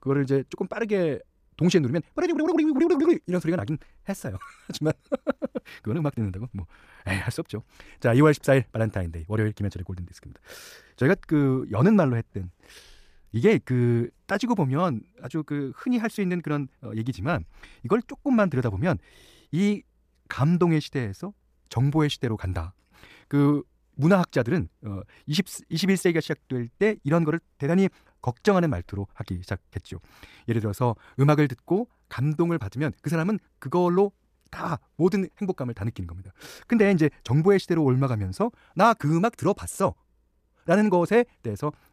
그거를 이제 조금 빠르게 동시에 누르면, 빠르리 우르르, 우리우리우리 이런 소리가 나긴 했어요. 하지만, 그거는 음악 듣는다고, 뭐, 에이, 할수 없죠. 자, 2월 14일 발렌타인데이, 월요일 김현철의 골든디스크입니다. 저희가 그, 연는 말로 했던, 이게 그, 따지고 보면, 아주 그, 흔히 할수 있는 그런 어 얘기지만, 이걸 조금만 들여다보면, 이, 감동의 시대에서 정보의 시대로 간다. 그 문화학자들은 20, 21세기가 시작될 때 이런 거를 대단히 걱정하는 말투로 하기 시작했죠. 예를 들어서 음악을 듣고 감동을 받으면 그 사람은 그걸로 다 모든 행복감을 다 느끼는 겁니다. 근데 이제 정보의 시대로 올라가면서 나그 음악 들어봤어. 라는 것에 대해서,